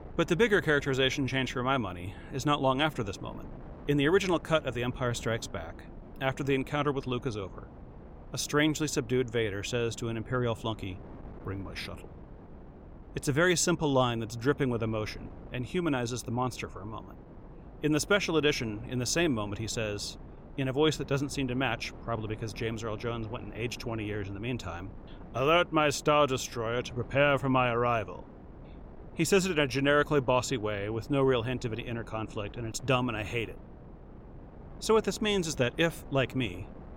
but the bigger characterization change for my money is not long after this moment in the original cut of the empire strikes back after the encounter with luke is over a strangely subdued Vader says to an Imperial flunky, Bring my shuttle. It's a very simple line that's dripping with emotion and humanizes the monster for a moment. In the special edition, in the same moment, he says, in a voice that doesn't seem to match, probably because James Earl Jones went and aged twenty years in the meantime, Alert my Star Destroyer to prepare for my arrival. He says it in a generically bossy way with no real hint of any inner conflict, and it's dumb and I hate it. So, what this means is that if, like me,